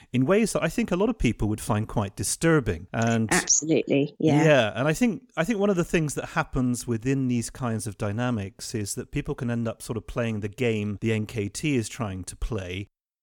in ways that i think a lot of people would find quite disturbing and absolutely yeah yeah and i think i think one of the things that happens within these kinds of dynamics is that people can end up sort of playing the game the nkt is trying to play